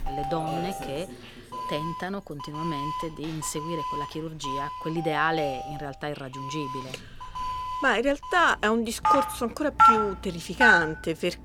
le donne che tentano continuamente di inseguire con la chirurgia quell'ideale in realtà irraggiungibile. Ma in realtà è un discorso ancora più terrificante